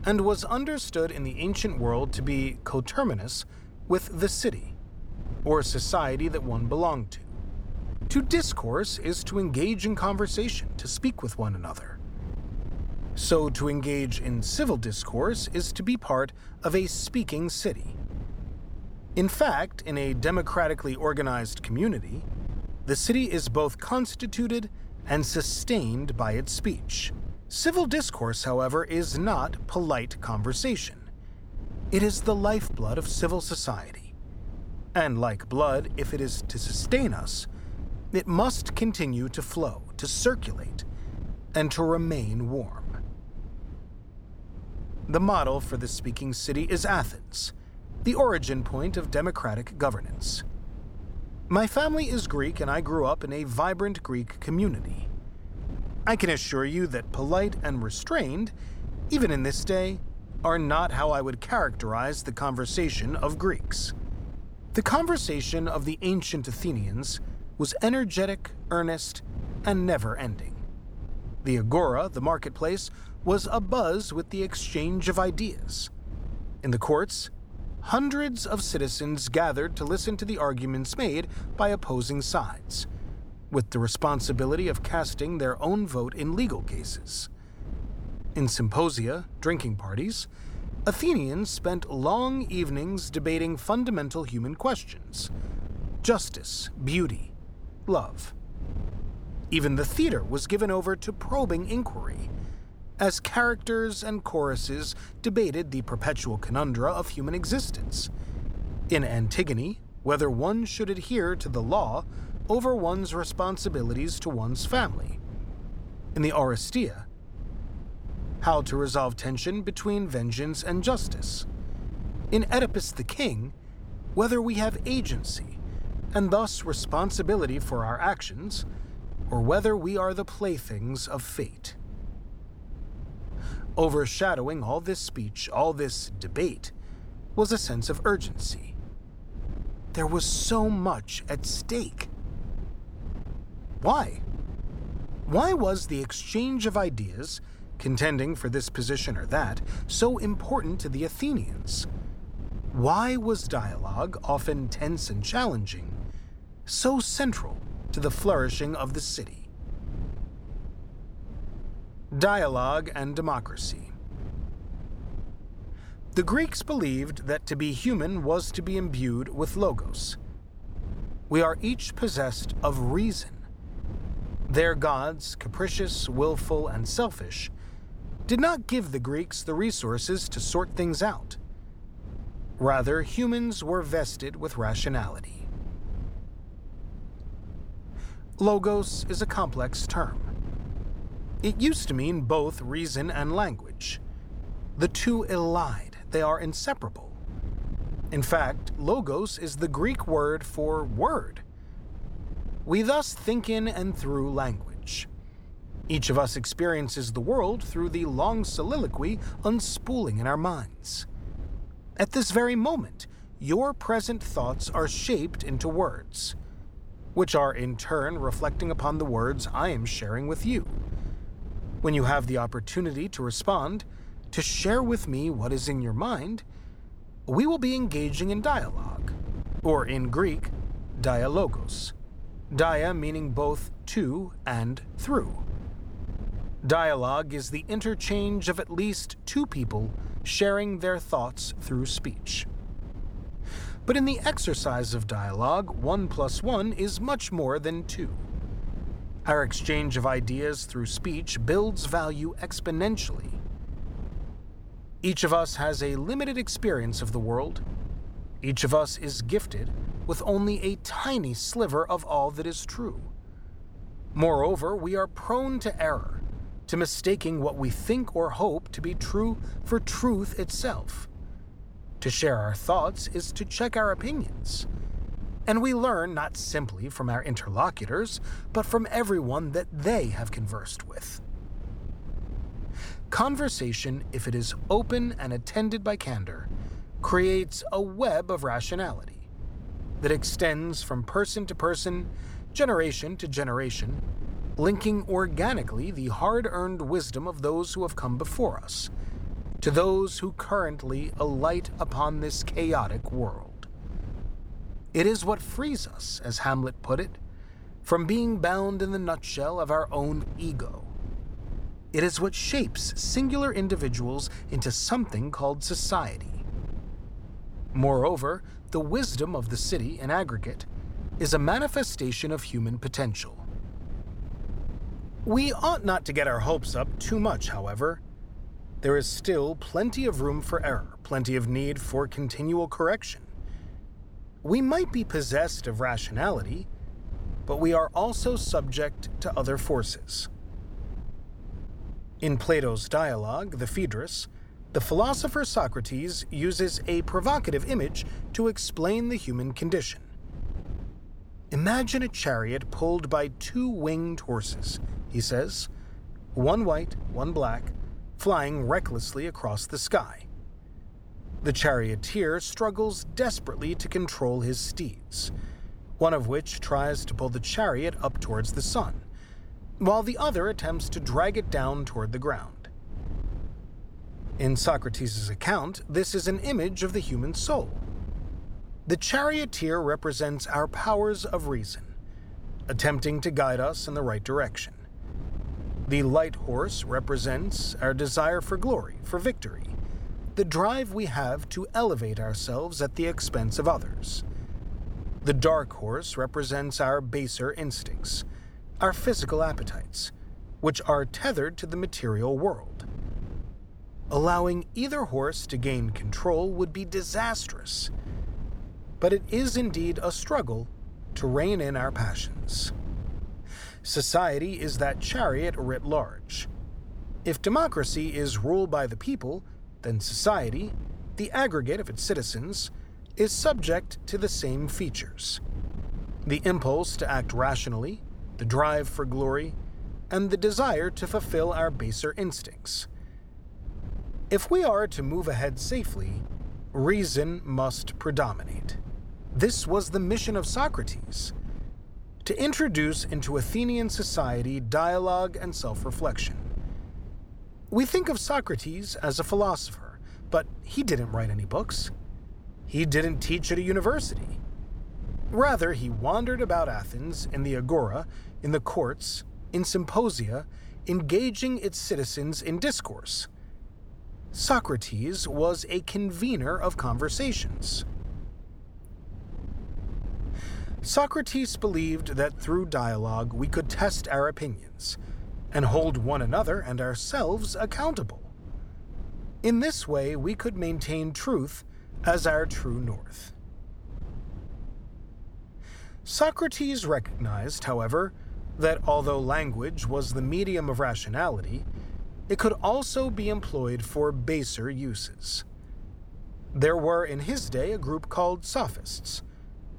and was understood in the ancient world to be coterminous with the city or society that one belonged to to discourse is to engage in conversation to speak with one another. so to engage in civil discourse is to be part of a speaking city in fact in a democratically organized community the city is both constituted and sustained by its speech. Civil discourse, however, is not polite conversation. It is the lifeblood of civil society. And like blood, if it is to sustain us, it must continue to flow, to circulate, and to remain warm. The model for the speaking city is Athens, the origin point of democratic governance. My family is Greek, and I grew up in a vibrant Greek community. I can assure you that polite and restrained even in this day are not how I would characterize the conversation of Greeks the conversation of the ancient Athenians was energetic earnest and never ending the agora the marketplace was a buzz with the exchange of ideas in the courts hundreds of citizens gathered to listen to the arguments made by opposing sides with the responsibility of casting their own vote in legal cases. In symposia, drinking parties, Athenians spent long evenings debating fundamental human questions justice, beauty, love. Even the theater was given over to probing inquiry, as characters and choruses debated the perpetual conundra of human existence. In Antigone, whether one should adhere to the law. Over one's responsibilities to one's family. In the Oristia, how to resolve tension between vengeance and justice. In Oedipus the King, whether we have agency and thus responsibility for our actions, or whether we are the playthings of fate. Overshadowing all this speech, all this debate, was a sense of urgency. There was so much at stake. Why? Why was the exchange of ideas, contending for this position or that, so important to the Athenians? Why was dialogue, often tense and challenging, so central to the flourishing of the city? Dialogue and Democracy The Greeks believed that to be human was to be imbued with logos. We are each possessed of reason. Their gods, capricious, willful, and selfish, did not give the Greeks the resources to sort things out. Rather, humans were vested with rationality. Logos is a complex term. It used to mean both reason and language. The two allied, they are inseparable. In fact, logos is the Greek word for word. We thus think in and through language. Each of us experiences the world through the long soliloquy unspooling in our minds. At this very moment, your present thoughts are shaped into words, which are in turn reflecting upon the words I am sharing with you. When you have the opportunity to respond, to share with me what is in your mind, we will be engaging in dialogue, or in Greek, dialogos. Daya meaning both to and through. Dialogue is the interchange of at least two people sharing their thoughts through speech. But in the exercise of dialogue, one plus one is much more than two. Our exchange of ideas through speech builds value exponentially. Each of us has a limited experience of the world, each of us is gifted. With only a tiny sliver of all that is true. Moreover, we are prone to error, to mistaking what we think or hope to be true for truth itself. To share our thoughts is to check our opinions, and we learn not simply from our interlocutors, but from everyone that they have conversed with. Conversation, if it is open and attended by candor, creates a web of rationality. That extends from person to person, generation to generation, linking organically the hard earned wisdom of those who have come before us to those who currently alight upon this chaotic world. It is what frees us, as Hamlet put it, from being bound in the nutshell of our own ego. It is what shapes singular individuals into something called society. Moreover, the wisdom of the city, in aggregate, is a manifestation of human potential. We ought not to get our hopes up too much, however. There is still plenty of room for error, plenty of need for continual correction. We might be possessed of rationality, but we are also subject to other forces. In Plato's dialogue, the Phaedrus, the philosopher Socrates uses a provocative image to explain the human condition. Imagine a chariot pulled by two winged horses, he says, one white, one black, flying recklessly across the sky. The charioteer struggles desperately to control his steeds, one of which tries to pull the chariot up towards the sun, while the other attempts to drag it down toward the ground. In Socrates' account, this is an image of the human soul. The charioteer represents our powers of reason, attempting to guide us in the right direction. The light horse represents our desire for glory, for victory, the drive we have to elevate ourselves at the expense of others. The dark horse represents our baser instincts, our physical appetites, which are tethered to the material world. Allowing either horse to gain control would be disastrous. But it is indeed a struggle to rein in our passions. Society is that chariot writ large. If democracy is ruled by the people, then society, the aggregate of its citizens, is subject to the same features the impulse to act rationally, the drive for glory, and the desire to fulfill our baser instincts. If we are to move ahead safely, reason must predominate. This was the mission of Socrates to introduce into Athenian society dialogue and self reflection. We think of Socrates as a philosopher, but he didn't write any books. He didn't teach at a university. Rather, he wandered about Athens in the agora, in the courts, in symposia, engaging its citizens in discourse. Socrates was a convener of conversations. Socrates believed that through dialogue we could test our opinions and hold one another and ourselves accountable. In this way we could maintain truth as our true north. Socrates recognized, however, that although language was the medium of rationality, it could also be employed for baser uses. There were in his day a group called sophists,